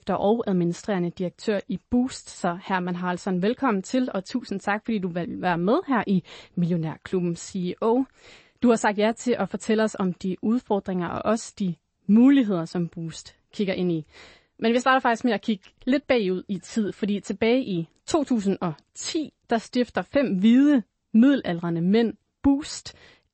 og administrerende direktør i Boost. Så Herman Haraldsson, velkommen til, og tusind tak, fordi du vil være med her i Millionærklubben CEO. Du har sagt ja til at fortælle os om de udfordringer og også de muligheder, som Boost kigger ind i. Men vi starter faktisk med at kigge lidt bagud i tid, fordi tilbage i 2010, der stifter fem hvide, middelalderne mænd Boost.